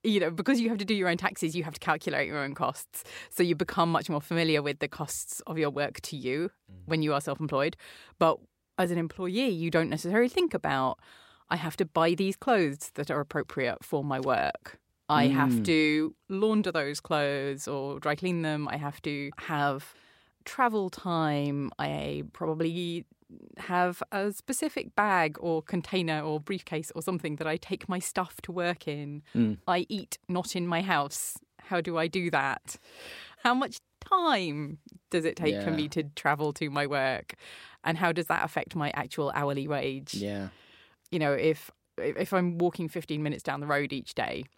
you know because you have to do your own taxes you have to calculate your own costs so you become much more familiar with the costs of your work to you mm-hmm. when you are self-employed but as an employee you don't necessarily think about i have to buy these clothes that are appropriate for my work i mm. have to launder those clothes or dry clean them i have to have travel time i probably have a specific bag or container or briefcase or something that i take my stuff to work in mm. i eat not in my house how do i do that how much time does it take yeah. for me to travel to my work and how does that affect my actual hourly wage yeah you know if if i'm walking 15 minutes down the road each day